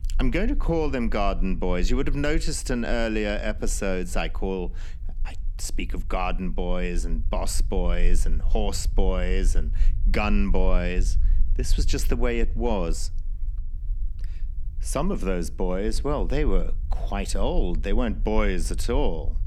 I'm going to call them garden boys. You would have noticed in earlier episodes. I call. I speak of garden boys and boss boys and horse boys and gun boys this was just the way it was some of those boys well they were quite old they weren't boys at all